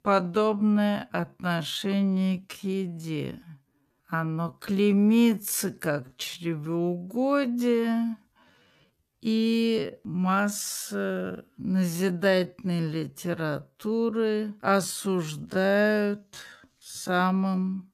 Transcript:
подобное отношение к еде. Оно клемится как чревоугодие, и масса назидательной литературы осуждают самым